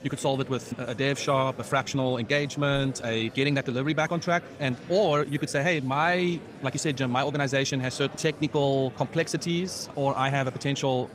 You could solve it with a dev shop, a fractional engagement, a getting that delivery back on track. And or you could say, hey, my, like you said, Jim, my organization has certain technical complexities, or I have a potential